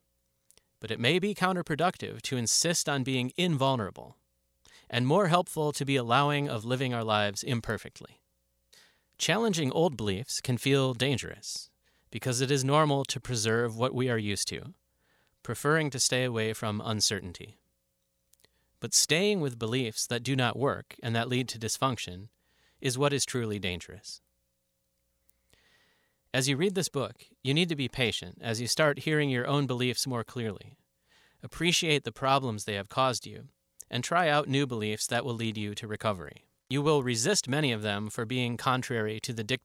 but it may be counterproductive to insist on being invulnerable. And more helpful to be allowing of living our lives imperfectly. Challenging old beliefs can feel dangerous because it is normal to preserve what we are used to, preferring to stay away from uncertainty. But staying with beliefs that do not work and that lead to dysfunction is what is truly dangerous. As you read this book, you need to be patient as you start hearing your own beliefs more clearly, appreciate the problems they have caused you. And try out new beliefs that will lead you to recovery. You will resist many of them for being contrary to the